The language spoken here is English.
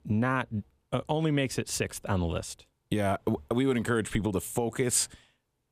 n- not uh, only makes it sixth on the list yeah w- we would encourage people to focus